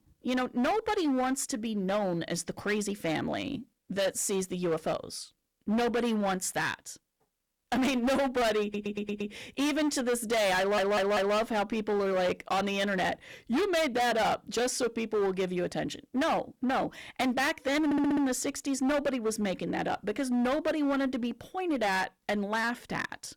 You know, nobody wants to be known as the crazy family that sees the UFOs. Nobody wants that i mean nobody even to this day i love how people are like on the internet you made that up just so people will give you attention no no and back then in the 60s nobody was making that up because nobody wanted to be pointed at and laughed at